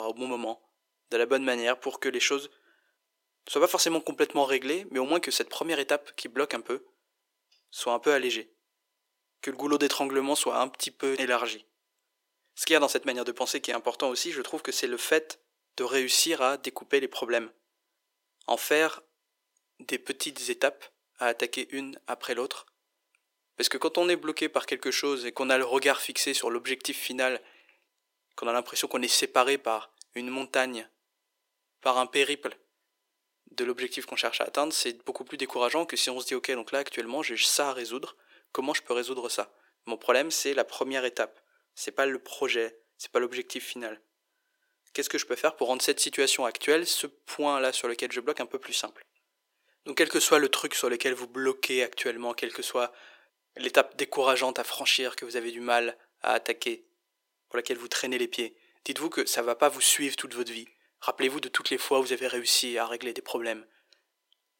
au bon moment, de la bonne manière, pour que les choses soient pas forcément complètement réglées, mais au moins que cette première étape qui bloque un peu soit un peu allégée, que le goulot d'étranglement soit un petit peu élargi. Ce qu'il y a dans cette manière de penser qui est important aussi, je trouve que c'est le fait de réussir à découper les problèmes, en faire des petites étapes à attaquer une après l'autre. Parce que quand on est bloqué par quelque chose et qu'on a le regard fixé sur l'objectif final, qu'on a l'impression qu'on est séparé par une montagne, par un périple de l'objectif qu'on cherche à atteindre, c'est beaucoup plus décourageant que si on se dit, OK, donc là, actuellement, j'ai ça à résoudre. Comment je peux résoudre ça? Mon problème, c'est la première étape. C'est pas le projet. C'est pas l'objectif final. Qu'est-ce que je peux faire pour rendre cette situation actuelle, ce point-là sur lequel je bloque, un peu plus simple? Donc, quel que soit le truc sur lequel vous bloquez actuellement, quelle que soit l'étape décourageante à franchir que vous avez du mal à attaquer, pour laquelle vous traînez les pieds, dites-vous que ça va pas vous suivre toute votre vie. Rappelez-vous de toutes les fois où vous avez réussi à régler des problèmes.